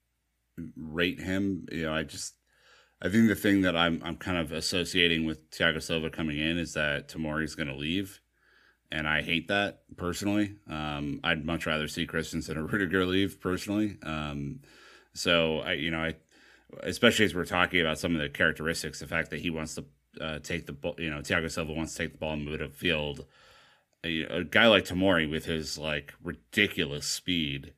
rate him you know i just i think the thing that i'm i'm kind of associating with tiago silva coming in is that Tamori's going to leave and i hate that personally um, i'd much rather see christensen or rüdiger leave personally um so i you know i especially as we're talking about some of the characteristics the fact that he wants to uh, take the bo- you know tiago silva wants to take the ball and move the field a, a guy like Tamori with his like ridiculous speed